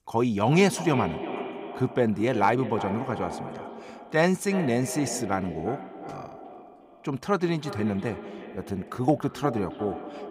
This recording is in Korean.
거의 0에 수렴하는 그 밴드의 라이브 버전으로 가져왔습니다. Dancing l e n s 라는곡좀 어, 틀어드린 지 됐는데 여튼 그 곡도 틀어드렸고